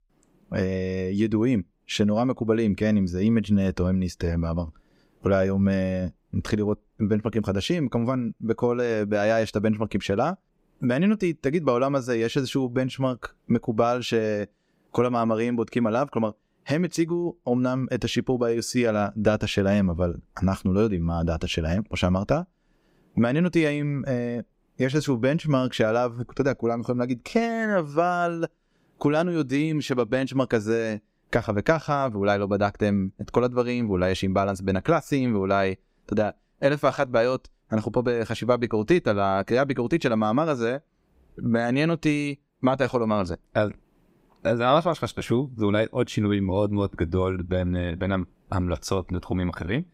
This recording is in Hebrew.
ידועים שנורא מקובלים כן אם זה אימג'נט או אמניסט בעבר. אולי היום נתחיל לראות. בנצ'מארקים חדשים כמובן בכל uh, בעיה יש את הבנצ'מארקים שלה. מעניין אותי תגיד בעולם הזה יש איזשהו בנצ'מארק מקובל שכל המאמרים בודקים עליו כלומר הם הציגו אמנם את השיפור ב-AUC על הדאטה שלהם אבל אנחנו לא יודעים מה הדאטה שלהם כמו שאמרת. מעניין אותי האם uh, יש איזשהו בנצ'מארק שעליו אתה יודע, כולם יכולים להגיד כן אבל כולנו יודעים שבבנצ'מארק הזה ככה וככה ואולי לא בדקתם את כל הדברים ואולי יש אימבלנס בין הקלאסים ואולי אתה יודע. אלף ואחת בעיות אנחנו פה בחשיבה ביקורתית על הקריאה הביקורתית של המאמר הזה מעניין אותי מה אתה יכול לומר על זה. <אז, אז זה ממש מה זה אולי עוד שינוי מאוד מאוד גדול בין, בין המלצות לתחומים אחרים.